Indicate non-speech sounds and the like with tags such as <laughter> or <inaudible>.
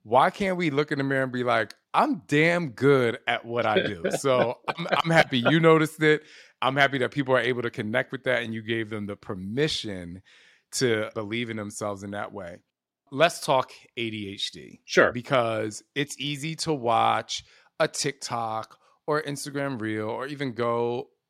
why can't we look in the mirror and be like i'm damn good at what i do so <laughs> I'm, I'm happy you noticed it i'm happy that people are able to connect with that and you gave them the permission to believe in themselves in that way let's talk adhd sure because it's easy to watch a tiktok or instagram reel or even go